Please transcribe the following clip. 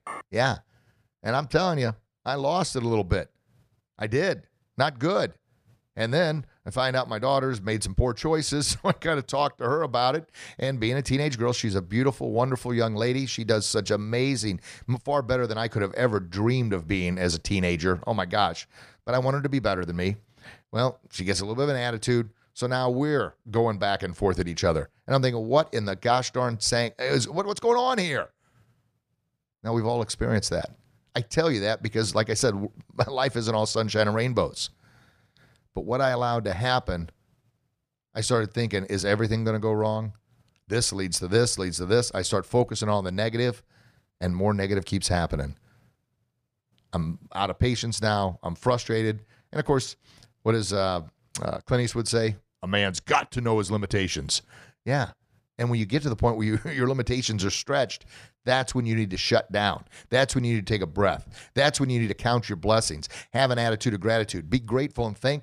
Yeah. And I'm telling you, I lost it a little bit. I did. Not good. And then I find out my daughter's made some poor choices, so I kind of talk to her about it. And being a teenage girl, she's a beautiful, wonderful young lady. She does such amazing, far better than I could have ever dreamed of being as a teenager. Oh, my gosh. But I want her to be better than me. Well, she gets a little bit of an attitude, so now we're going back and forth at each other. And I'm thinking, what in the gosh darn, sang- what's going on here? Now, we've all experienced that. I tell you that because, like I said, my life isn't all sunshine and rainbows but what i allowed to happen i started thinking is everything going to go wrong this leads to this leads to this i start focusing on the negative and more negative keeps happening i'm out of patience now i'm frustrated and of course what is uh, uh, clint eastwood would say a man's got to know his limitations yeah and when you get to the point where you, your limitations are stretched that's when you need to shut down that's when you need to take a breath. that's when you need to count your blessings have an attitude of gratitude be grateful and